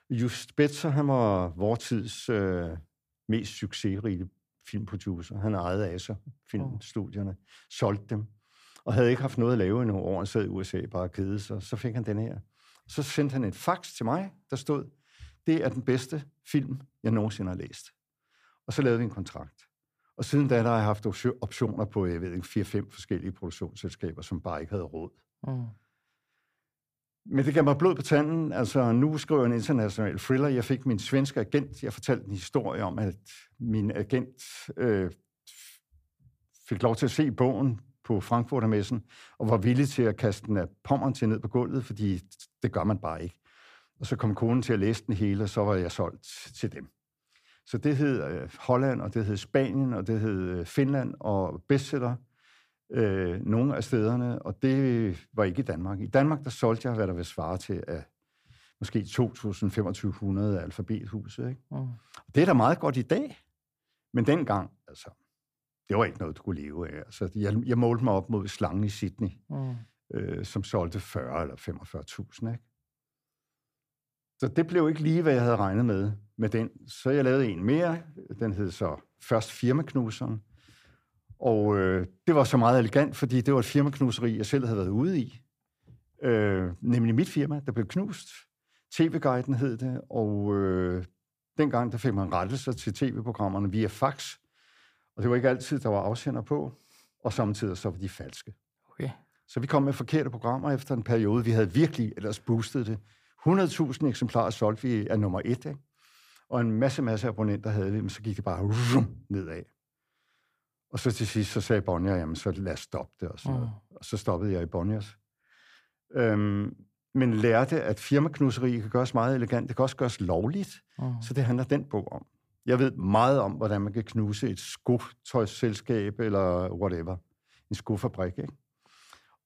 Just Spitzer, han var vortids øh, mest succesrige filmproducer. Han ejede af sig, filmstudierne, mm. solgte dem, og havde ikke haft noget at lave i nogle år, så i USA bare kede sig. Så fik han den her. Så sendte han en fax til mig, der stod, det er den bedste film, jeg nogensinde har læst. Og så lavede vi en kontrakt. Og siden da, der har jeg haft optioner på fire-fem forskellige produktionsselskaber, som bare ikke havde råd. Mm. Men det gav mig blod på tanden. Altså, nu skriver jeg en international thriller. Jeg fik min svenske agent. Jeg fortalte en historie om, at min agent øh, fik lov til at se bogen på Frankfurtmessen og var villig til at kaste den af pommeren til ned på gulvet, fordi det gør man bare ikke. Og så kom konen til at læse den hele, og så var jeg solgt til dem. Så det hedder øh, Holland, og det hed Spanien, og det hed øh, Finland, og Besseler. Øh, nogle af stederne, og det var ikke i Danmark. I Danmark, der solgte jeg, hvad der ville svare til, af måske 2.500 alfabet ikke okay. og Det er da meget godt i dag. Men dengang, altså, det var ikke noget, du kunne leve af. Altså, jeg, jeg målte mig op mod Slangen i Sydney, okay. øh, som solgte 40.000 eller 45.000, Så det blev ikke lige, hvad jeg havde regnet med. Med den. Så jeg lavede en mere, den hed så Først firmaknuseren" Og øh, det var så meget elegant, fordi det var et firmeknuseri, jeg selv havde været ude i. Øh, nemlig mit firma, der blev knust. TV-guiden hed det, og øh, dengang der fik man rettelser til tv-programmerne via fax. Og det var ikke altid, der var afsender på, og samtidig så var de falske. Okay. Så vi kom med forkerte programmer efter en periode, vi havde virkelig ellers boostet det. 100.000 eksemplarer solgte vi af nummer et af. Og en masse, masse abonnenter havde vi, men så gik det bare vroom, nedad. Og så til sidst, så sagde Bonja, jamen så lad os stoppe det, og så, uh. og så stoppede jeg i Bonniers. Um, men lærte, at firmaknuseri kan gøres meget elegant, det kan også gøres lovligt, uh. så det handler den bog om. Jeg ved meget om, hvordan man kan knuse et sko tøjselskab eller whatever. En skofabrik, ikke?